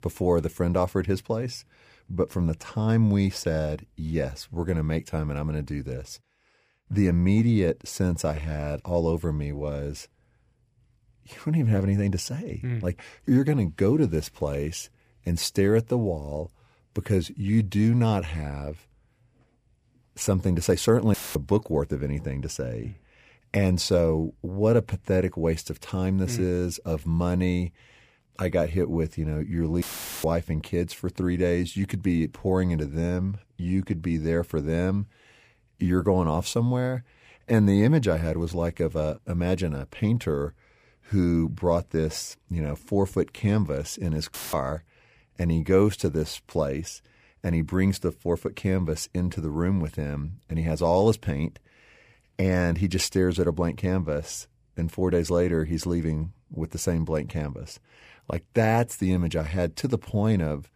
before the friend offered his place. But from the time we said, yes, we're going to make time and I'm going to do this. The immediate sense I had all over me was you don't even have anything to say. Mm. Like, you're going to go to this place and stare at the wall because you do not have something to say, certainly a book worth of anything to say. And so, what a pathetic waste of time this mm. is, of money. I got hit with you know, you're leaving wife and kids for three days. You could be pouring into them, you could be there for them you're going off somewhere and the image i had was like of a imagine a painter who brought this you know 4 foot canvas in his car and he goes to this place and he brings the 4 foot canvas into the room with him and he has all his paint and he just stares at a blank canvas and 4 days later he's leaving with the same blank canvas like that's the image i had to the point of